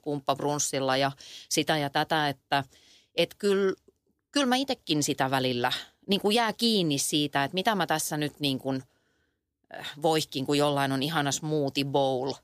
ja sitä ja tätä, että et kyllä, kyllä mä itekin sitä välillä niin kun jää kiinni siitä, että mitä mä tässä nyt niin kun, äh, voikin, kuin jollain on ihanas muuti bowl.